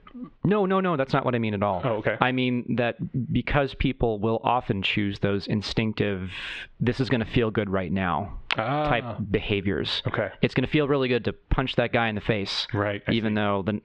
no no no that's not what i mean at all oh, okay. i mean that because people will often choose those instinctive this is going to feel good right now uh, type behaviors. Okay, it's going to feel really good to punch that guy in the face. Right. I even see. though the,